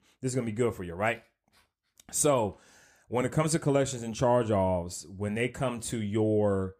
this is gonna be good for you, right? So when it comes to collections and charge offs, when they come to your